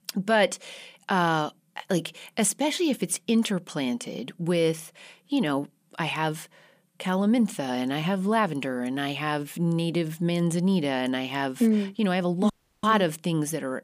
But, uh, like, especially if it's interplanted with, you know, I have calamintha and I have lavender and I have native manzanita and I have, mm. you know, I have a lot mm-hmm. of things that are